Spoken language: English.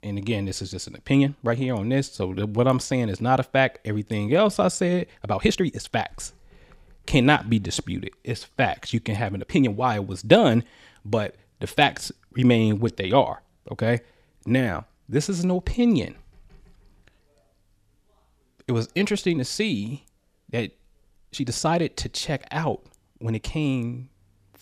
And again, this is just an opinion right here on this. So the, what I'm saying is not a fact. Everything else I said about history is facts, cannot be disputed. It's facts. You can have an opinion why it was done, but the facts remain what they are. Okay. Now this is an opinion. It was interesting to see that she decided to check out when it came